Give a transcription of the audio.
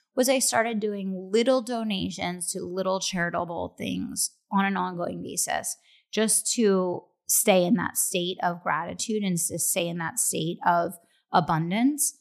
was I started doing little donations to little charitable things on an ongoing basis just to stay in that state of gratitude and to stay in that state of abundance